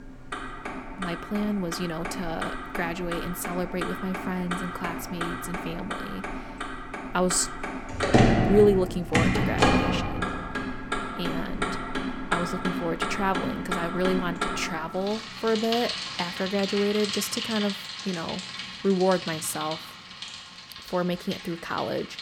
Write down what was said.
my plan was you know to graduate and celebrate with my friends and classmates and family i was really looking forward to graduation and i was looking forward to traveling because i really wanted to travel for a bit after i graduated just to kind of you know reward myself for making it through college